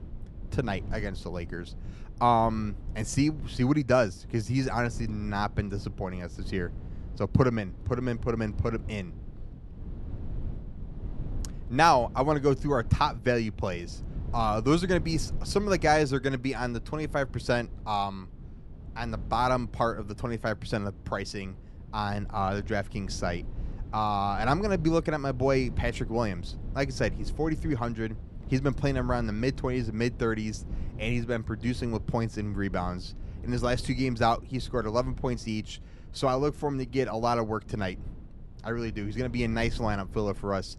tonight against the Lakers, um, and see see what he does because he's honestly not been disappointing us this year. So put him in, put him in, put him in, put him in. Now I want to go through our top value plays. Uh, Those are going to be some of the guys that are going to be on the 25% on the bottom part of the 25% of the pricing on uh, the DraftKings site. Uh, And I'm going to be looking at my boy Patrick Williams. Like I said, he's 4,300. He's been playing around the mid 20s and mid 30s, and he's been producing with points and rebounds. In his last two games out, he scored 11 points each. So I look for him to get a lot of work tonight. I really do. He's going to be a nice lineup filler for us.